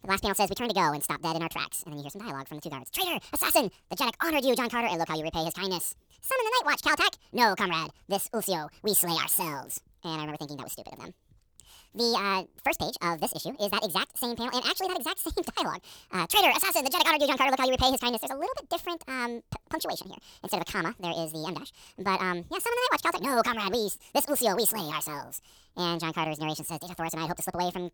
The last panel says, We turn to go and stop dead in our tracks. And then you hear some dialogue from the two guards. Traitor! Assassin! The Jeddak honored you, John Carter, and look how you repay his kindness. Summon the Night Watch, CalTAC. No, comrade. This Ulcio, we slay ourselves. And I remember thinking that was stupid of them. The. uh first page of this issue is that exact same panel and actually that exact same dialogue uh, traitor assassin the jeddak honored you john carter look how you repay his kindness there's a little bit different um, p- punctuation here instead of a comma there is the m dash but um, yeah some in the night watch caltech no comrade we this ulceo we slay ourselves and john carter's narration says data thoris and i had hoped to slip away from